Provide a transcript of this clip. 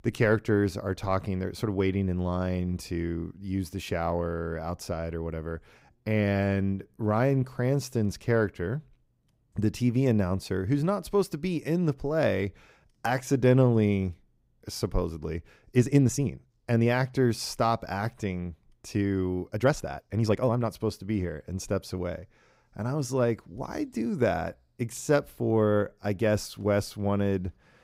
the characters are talking, they're sort of waiting in line to use the shower outside or whatever. And Ryan Cranston's character, the TV announcer, who's not supposed to be in the play, accidentally, supposedly, is in the scene. And the actors stop acting to address that. And he's like, Oh, I'm not supposed to be here, and steps away. And I was like, Why do that? Except for, I guess, Wes wanted.